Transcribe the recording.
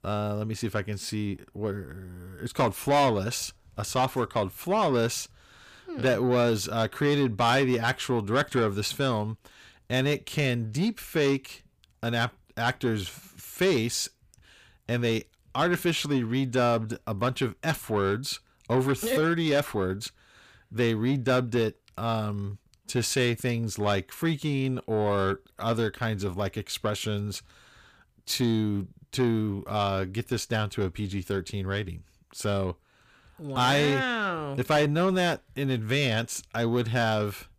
uh, let me see if i can see where, it's called flawless a software called flawless that was uh, created by the actual director of this film and it can deep fake an ap- actor's f- face and they artificially redubbed a bunch of f words over 30 f words they redubbed it um, to say things like freaking or other kinds of like expressions to to uh, get this down to a pg-13 rating so Wow. I if I had known that in advance, I would have